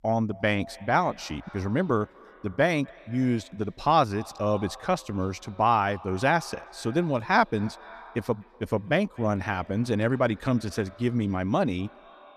on the bank's balance sheet because remember the bank used the deposits of its customers to buy those assets. So then what happens if a if a bank run happens and everybody comes and says give me my money,